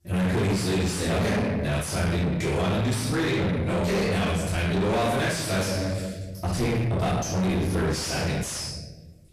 and I could easily just say, okay, now it's time to go on and do some reading, or okay, now it's time to go off and exercise i'll take about 20 to 30 seconds